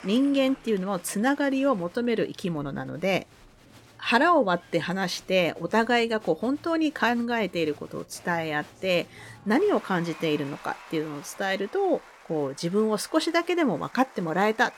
人間っていうのはつながりを求める生き物なので、腹を割って話して、お互いがこう本当に考えていることを伝え合って、何を感じているのかっていうのを伝えると、こう自分を少しだけでも分かってもらえた